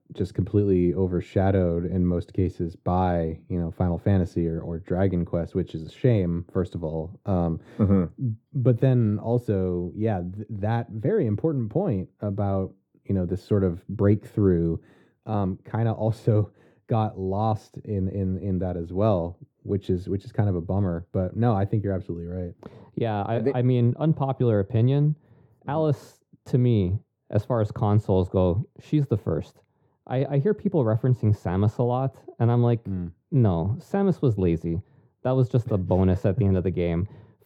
just completely overshadowed in most cases by you know final fantasy or, or dragon quest which is a shame first of all um, mm-hmm. but then also yeah th- that very important point about you know this sort of breakthrough um, kind of also got lost in in, in that as well which is which is kind of a bummer, but no, I think you're absolutely right. Yeah, I, they, I mean, unpopular opinion. Alice, to me, as far as consoles go, she's the first. I, I hear people referencing Samus a lot, and I'm like, mm. no, Samus was lazy. That was just a bonus at the end of the game.